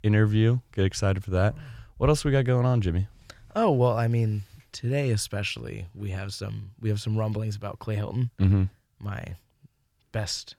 interview. Get excited for that. What else we got going on, Jimmy? Oh well, I mean, today especially, we have some we have some rumblings about Clay Hilton, mm-hmm. my best